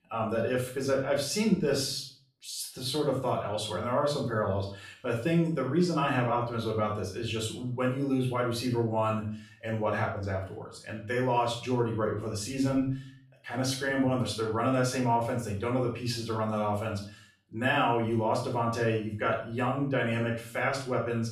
um, that if because I've seen this the sort of thought elsewhere, and there are some parallels. But the thing, the reason I have optimism about this is just when you lose wide receiver one, and what happens afterwards. And they lost Jordy right before the season, kind of scrambling. They're still running that same offense. They don't know the pieces to run that offense. Now you lost Devontae. You've got young, dynamic, fast weapons